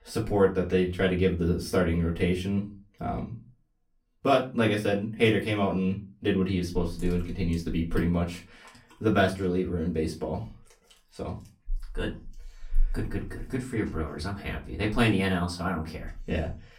support that they try to give the starting rotation. Um, but like I said, Hader came out and did what he was supposed to do and continues to be pretty much the best reliever in baseball so good good good good good for your brewers i'm happy they play in the nl so i don't care yeah